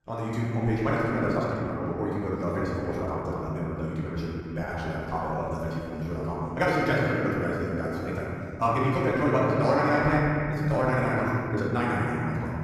on the youtube homepage you might have to do it on desktop sometimes you can do it on mobile or you can go to the fantasyfootballshow.com and click on the member the youtube membership badge that i have at the top of the fantasyfootballshow.com i got the super chats i'm still going to go through guys that i've got so hang tight um, and when you click that join button there's a $1.99 plan that's a $1.99 a month there's a $9.99 a month plan.